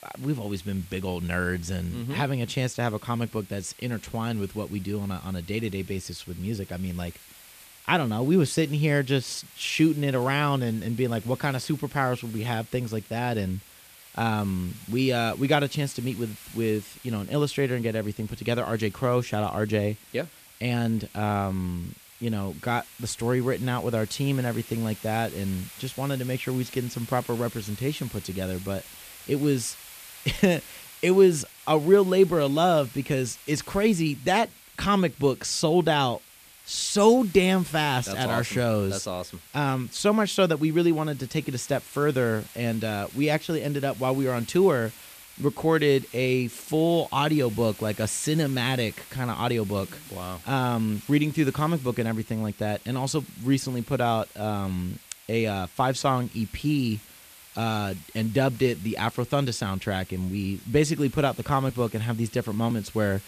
we've always been big old nerds and mm-hmm. having a chance to have a comic book that's intertwined with what we do on a, on a day-to-day basis with music. I mean, like, I don't know, we were sitting here just shooting it around and, and being like, what kind of superpowers would we have? Things like that. And, um, we uh, we got a chance to meet with with you know an illustrator and get everything put together RJ crow shout out RJ yeah and um you know, got the story written out with our team and everything like that and just wanted to make sure we was getting some proper representation put together. but it was it was a real labor of love because it's crazy that comic book sold out. So damn fast That's at awesome. our shows. That's awesome. Um, so much so that we really wanted to take it a step further. And uh, we actually ended up while we were on tour, recorded a full audiobook, like a cinematic kind of audiobook. Wow. Um, reading through the comic book and everything like that, and also recently put out um, a uh, five song ep. Uh, and dubbed it the Afro Thunder soundtrack, and we basically put out the comic book and have these different moments where,